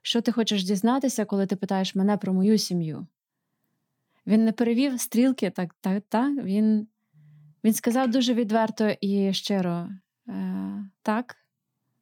що ти хочеш дізнатися, коли ти питаєш мене про мою сім'ю. Він не перевів стрілки. так? Та, та, він, він сказав дуже відверто і щиро: е, Так,